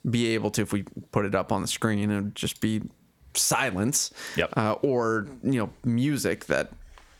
be able to if we put it up on the screen it'll just be silence yeah uh, or you know music that.